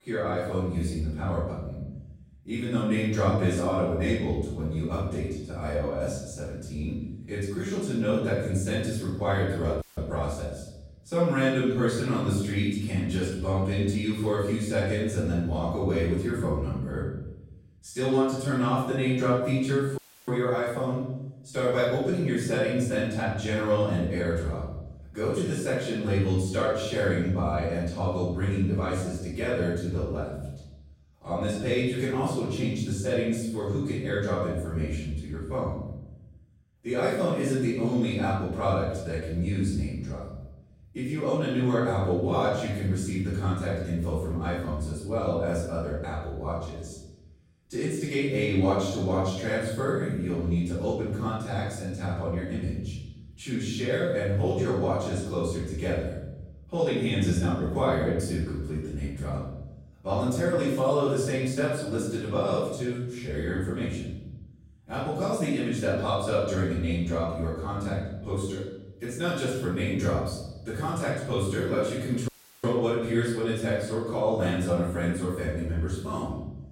your iPhone using the power button. Even though NameDrop is auto enabled when you update to iOS 17, it's crucial to note that consent is required throughout the process. Some random person on the street can't just bump into you for a few seconds and then walk away with your phone number. Still want to turn off the NameDrop feature for your iPhone? Start by opening your settings, then tap General and Airdrop. Go to the section labeled Start Sharing by and toggle Bringing Devices Together to the left. On this page, you can also change the settings for who can airdrop information to your phone. The iPhone isn't the only Apple product that can use NameDrop. If you own a newer Apple Watch, you can receive the contact info from iPhones as well as other Apple Watches. To instigate a watch to watch transfer, you'll need to open Contacts and tap on your image. Choose Share and hold your watches closer together. Holding hands is not required to complete the NameDrop. Voluntarily follow the same steps listed above to share your information. Apple calls the image that pops up during a name drop your contact poster. It's not just for name drops. The contact poster lets you control what appears when a text or call lands on a friend's or family member's phone.